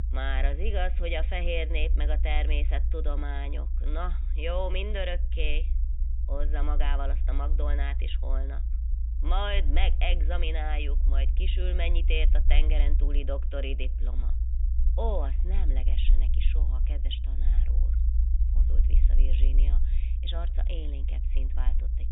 Már az igaz, hogy a fehér nép meg a természet tudományok. Na, jó, mindörökké. Hozza magával azt a magdolnát is holnap. Majd megexamináljuk, majd kisül mennyit ért a tengeren túli doktori diploma. Ó, azt nem legesse neki soha, kedves tanár úr fordult vissza Virginia, és arca élénkebb szint váltott